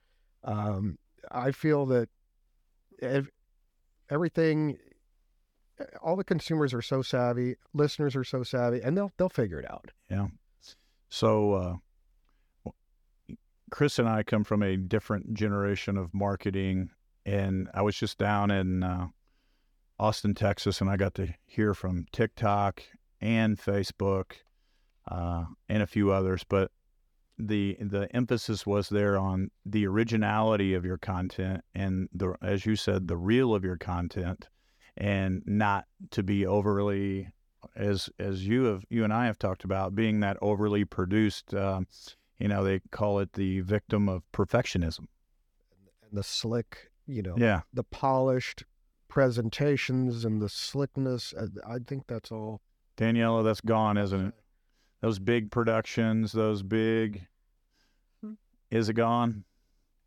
I feel that everything, all the consumers are so savvy, listeners are so savvy, and they'll they'll figure it out. Yeah. So, uh, Chris and I come from a different generation of marketing, and I was just down in. uh, Austin, Texas, and I got to hear from TikTok and Facebook uh, and a few others. But the the emphasis was there on the originality of your content and the, as you said, the real of your content, and not to be overly, as as you have you and I have talked about, being that overly produced. Uh, you know, they call it the victim of perfectionism, the slick, you know, yeah. the polished. Presentations and the slickness—I think that's all, Daniela. That's gone, isn't it? Those big productions, those big—is it gone? I don't